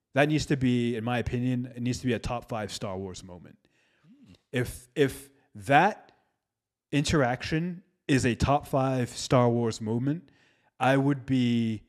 that needs to be, in my opinion, it needs to be a top five Star Wars moment. If, if that interaction is a top five Star Wars moment, I would be